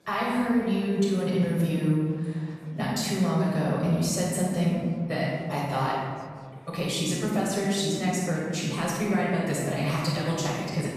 i heard you do an interview not too long ago and you said something that i thought okay she's a professor she's an expert she has to be right about this but i have to double check it because it